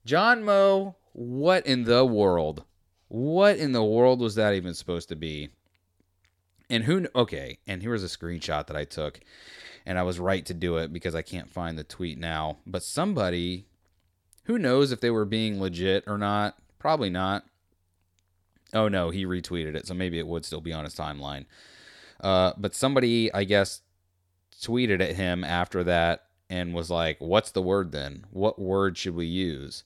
John Mo, what in the world? What in the world was that even supposed to be? And who, okay. And here was a screenshot that I took, and I was right to do it because I can't find the tweet now. But somebody, who knows if they were being legit or not? Probably not. Oh, no, he retweeted it. So maybe it would still be on his timeline. Uh, but somebody, I guess, tweeted at him after that and was like, What's the word then? What word should we use?